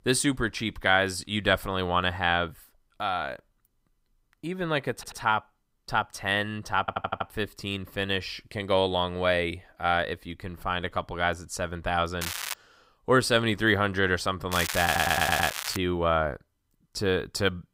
the super cheap guys. You definitely want to have uh, even like a top. Top ten, top fifteen finish can go a long way. Uh, if you can find a couple guys at seven thousand or seventy three hundred or something like that to uh, to to